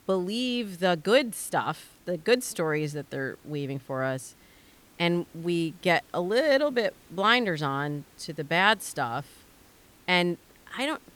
believe the good stuff, the good stories that they're weaving for us. And we get a little bit blinders on to the bad stuff. And I don't,